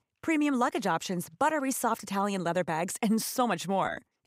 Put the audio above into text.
premium luggage options, buttery soft Italian leather bags, and so much more.